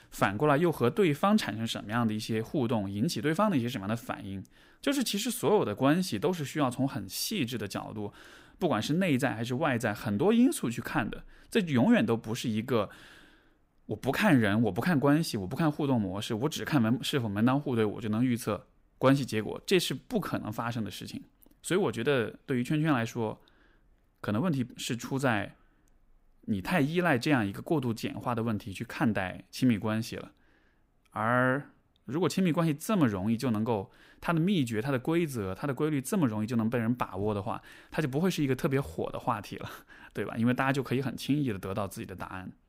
反过来又和对方产生什么样的一些互动，引起对方的一些什么样的反应？就是其实所有的关系都是需要从很细致的角度，不管是内在还是外在，很多因素去看的。这永远都不是一个。我不看人，我不看关系，我不看互动模式，我只看门是否门当户对，我就能预测关系结果。这是不可能发生的事情，所以我觉得对于圈圈来说，可能问题是出在你太依赖这样一个过度简化的问题去看待亲密关系了。而如果亲密关系这么容易就能够，它的秘诀、它的规则、它的规律这么容易就能被人把握的话，它就不会是一个特别火的话题了，对吧？因为大家就可以很轻易的得到自己的答案。